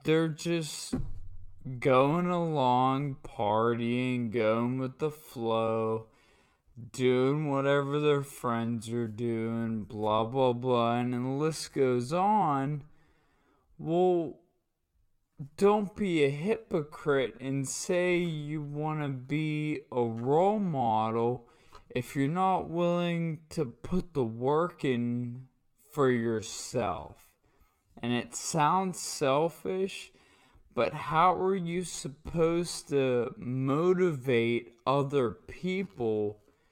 they're just going along, partying, going with the flow, doing whatever their friends are doing, blah, blah, blah. And the list goes on. Well, don't be a hypocrite and say you want to be a role model if you're not willing to put the work in for yourself. And it sounds selfish, but how are you supposed to motivate other people